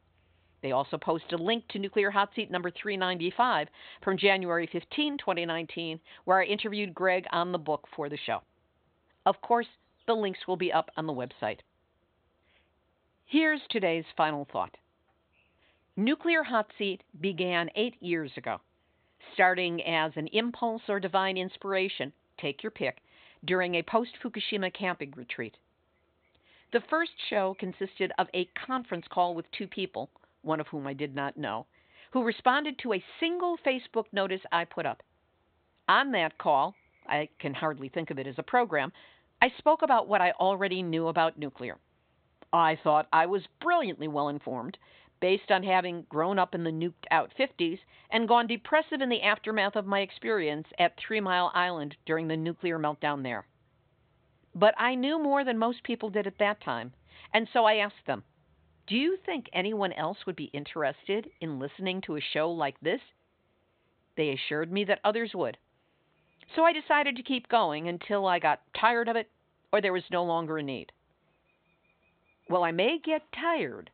They also post a link to Nuclear Hot Seat number 395 from January 15, 2019, where I interviewed Greg on the book for the show. Of course, the links will be up on the website. Here's today's final thought Nuclear Hot Seat began eight years ago, starting as an impulse or divine inspiration, take your pick, during a post Fukushima camping retreat. The first show consisted of a conference call with two people. One of whom I did not know, who responded to a single Facebook notice I put up. On that call, I can hardly think of it as a program, I spoke about what I already knew about nuclear. I thought I was brilliantly well informed, based on having grown up in the nuked out 50s and gone depressive in the aftermath of my experience at Three Mile Island during the nuclear meltdown there. But I knew more than most people did at that time, and so I asked them. Do you think anyone else would be interested in listening to a show like this? They assured me that others would. So I decided to keep going until I got tired of it or there was no longer a need. Well, I may get tired,